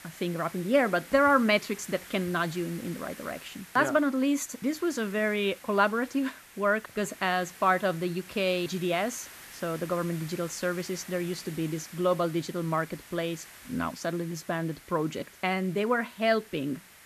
a finger up in the air, but there are metrics that can nudge you in, in the right direction. Yeah. Last but not least, this was a very collaborative work because as part of the UK GDS, so the government digital services there used to be this global digital marketplace now sadly disbanded project and they were helping